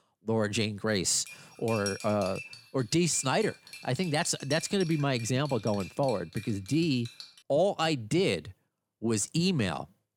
Laura Jane Grace or uh or D Snyder. I think that's that's going to be my example going forward because D. All I did was email